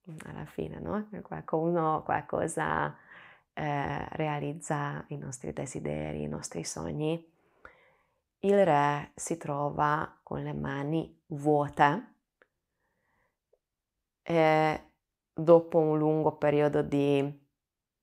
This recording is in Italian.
alla fine, no? Qualcuno qualcosa eh, realizza i nostri desideri, i nostri sogni. Il re si trova con le mani vuote e dopo un lungo periodo di